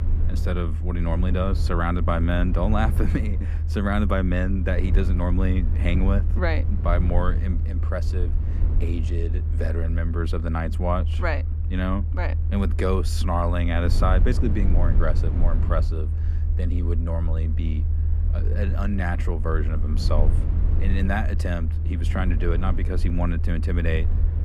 instead of what he normally does, surrounded by men. Don't laugh at me. Surrounded by men that he doesn't normally hang with. Right. By more Im- impressive, aged, veteran members of the Night's Watch. Right. You know? Right. And with ghosts snarling at his side, basically being more aggressive, more impressive than he would normally be uh, an unnatural version of himself. And in that attempt, he was trying to do it, not because he wanted to intimidate